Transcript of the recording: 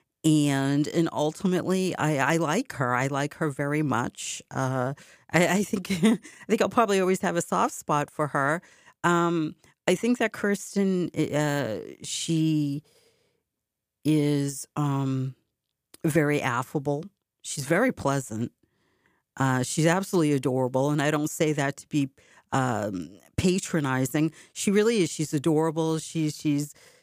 And and ultimately, I, I like her. I like her very much. Uh, I I think, I think I'll probably always have a soft spot for her. Um, I think that Kirsten uh, she is um, very affable. She's very pleasant. Uh, she's absolutely adorable, and I don't say that to be um, patronizing. She really is. She's adorable. She's she's